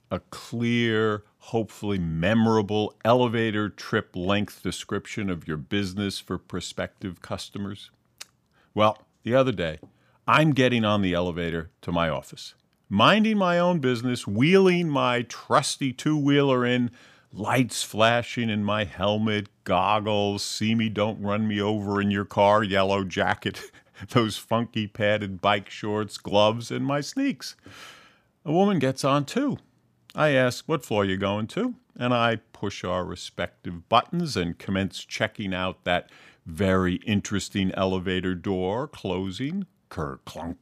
a clear hopefully memorable elevator trip length description of your business for prospective customers. well the other day i'm getting on the elevator to my office. Minding my own business, wheeling my trusty two-wheeler in, lights flashing in my helmet goggles. See me, don't run me over in your car. Yellow jacket, those funky padded bike shorts, gloves, and my sneaks. A woman gets on too. I ask, "What floor are you going to?" And I push our respective buttons and commence checking out that very interesting elevator door closing. Ker